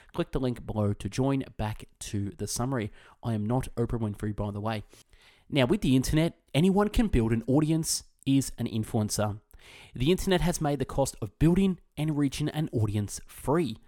Click the link below to join. Back to the summary. I am not Oprah Winfrey, by the way. Now, with the internet, anyone can build an audience is an influencer. The internet has made the cost of building and reaching an audience free.